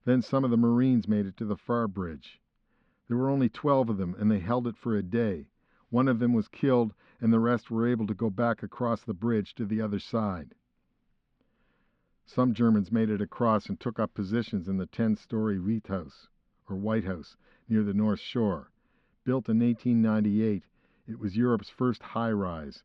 Then some of the Marines made it to the far bridge. There were only 12 of them and they held it for a day. One of them was killed and the rest were able to go back across the bridge to the other side. Some Germans made it across and took up positions in the 10-story Riethaus, or White House, near the North Shore. Built in 1898, it was Europe's first high-rise,